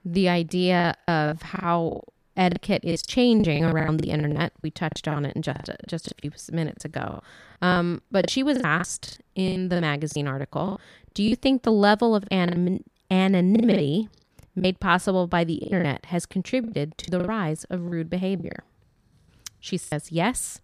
the idea of how etiquette is changing around the internet. We touched on it in just a just a few minutes ago. Um, but she was asked in the magazine article, "Do you think the level of anim- anonymity made possible by the internet has contributed to the rise of rude behavior she says yes